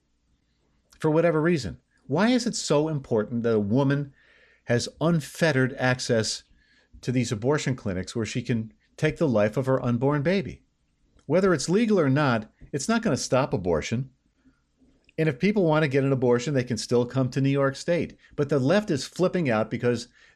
for whatever reason. Why is it so important that a woman has unfettered access to these abortion clinics where she can take the life of her unborn baby? Whether it's legal or not, it's not going to stop abortion. And if people want to get an abortion, they can still come to New York State. But the left is flipping out because